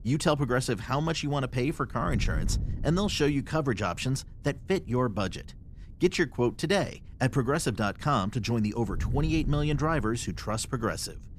You tell Progressive how much you want to pay for car insurance, and they'll show you coverage options that fit your budget. Get your quote today at progressive.com to join the over 28 million drivers who trust Progressive.